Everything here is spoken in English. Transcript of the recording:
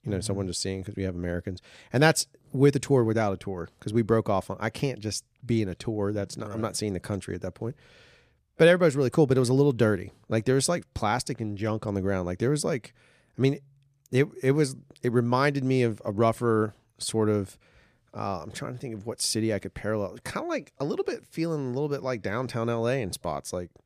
you know, mm-hmm. someone just seeing cuz we have Americans. And that's with a tour, without a tour, cuz we broke off on I can't just be in a tour. That's not right. I'm not seeing the country at that point. But everybody's really cool, but it was a little dirty. Like there was like plastic and junk on the ground. Like there was like I mean it it was it reminded me of a rougher sort of uh, I'm trying to think of what city I could parallel. Kind of like a little bit feeling a little bit like downtown LA in spots. Like